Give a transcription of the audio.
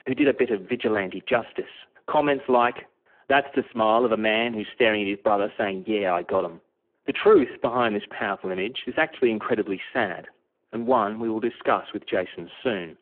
who did a bit of vigilante justice. Comments like, That's the smile of a man who's staring at his brother saying, Yeah, I got him. The truth behind this powerful image is actually incredibly sad, and one we will discuss with Jason soon.